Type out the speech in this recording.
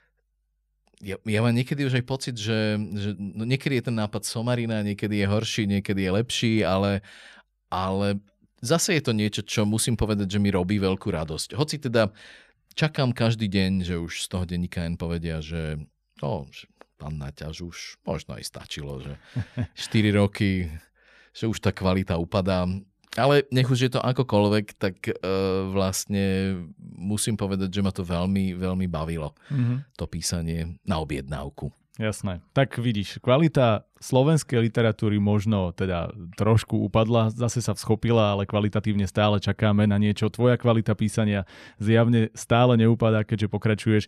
Ja, ja mám niekedy už aj pocit, že, že no niekedy je ten nápad somariná, niekedy je horší, niekedy je lepší, ale... ale Zase je to niečo, čo musím povedať, že mi robí veľkú radosť. Hoci teda čakám každý deň, že už z toho denníka jen povedia, že, oh, že pán Naťaž už možno aj stačilo, že 4 roky, že už tá kvalita upadá. Ale nech už je to akokoľvek, tak uh, vlastne musím povedať, že ma to veľmi, veľmi bavilo mm-hmm. to písanie na objednávku. Jasné. Tak vidíš, kvalita slovenskej literatúry možno teda trošku upadla, zase sa vschopila, ale kvalitatívne stále čakáme na niečo. Tvoja kvalita písania zjavne stále neupadá, keďže pokračuješ.